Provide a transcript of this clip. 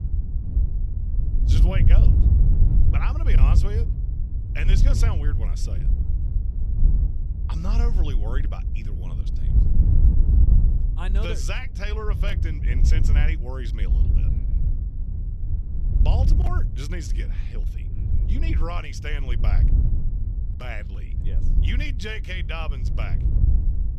This is the way it goes. But I'm going to be honest with you, and this is going to sound weird when I say it. I'm not overly worried about either one of those teams. I know the Zach Taylor effect in, in Cincinnati worries me a little bit. Mm-hmm. Baltimore just needs to get healthy. Mm-hmm. You need Ronnie Stanley back badly. Yes. You need J.K. Dobbins back